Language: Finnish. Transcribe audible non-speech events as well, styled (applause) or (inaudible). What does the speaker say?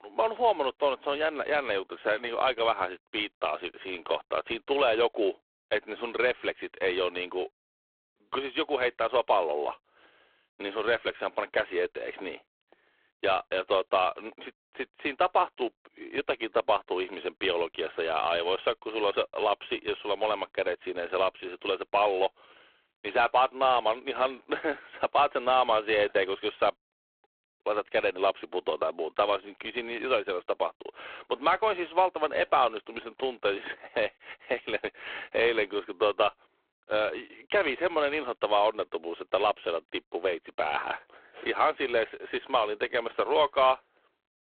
mä oon, huomannut tuon, että se on jännä, jännä juttu. Se niin aika vähän sitten piittaa si, siihen kohtaan. siin kohtaa. Että siinä tulee joku, että ne sun refleksit ei ole niin kuin, kun siis joku heittää sua pallolla, niin sun refleksi on panna käsi eteen, niin? Ja, ja tota, sit, sit, siinä tapahtuu, jotakin tapahtuu ihmisen biologiassa ja aivoissa, kun sulla on se lapsi, ja jos sulla on molemmat kädet siinä, niin se lapsi, ja se tulee se pallo, niin sä paat naaman ihan, (laughs) sä paat sen naaman siihen eteen, koska jos sä laitat käden, niin lapsi putoaa tai muuta. vaan niin sellaista tapahtuu. Mutta mä koin siis valtavan epäonnistumisen tunteen siis (laughs) eilen, eilen, koska tuota, kävi semmoinen inhottava onnettomuus, että lapsella tippu veitsi päähän. Ihan silleen, siis mä olin tekemässä ruokaa,